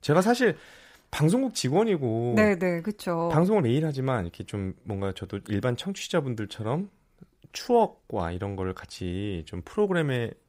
제가 사실 방송국 직원이고 네네, 방송을 매일 하지만 이렇게 좀 뭔가 저도 일반 청취자분들처럼 추억과 이런 걸를 같이 좀프로그램에